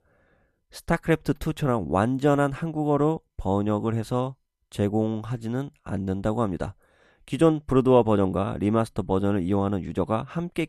스타크래프트2처럼 완전한 한국어로 번역을 해서 제공하지는 않는다고 합니다. 기존 브루드워 버전과 리마스터 버전을 이용하는 유저가 함께